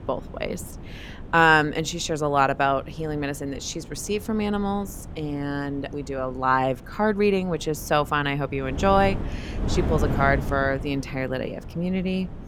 both ways um, and she shares a lot about healing medicine that she's received from animals and we do a live card reading which is so fun i hope you enjoy she pulls a card for the entire litaf community